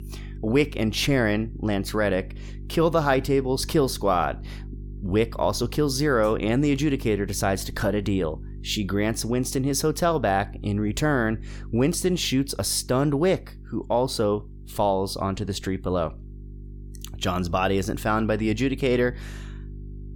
Wick and Charon, Lance Reddick, kill the high tables, kill squad. Wick also kills Zero, and the adjudicator decides to cut a deal. She grants Winston his hotel back. In return, Winston shoots a stunned Wick, who also falls onto the street below. John's body isn't found by the adjudicator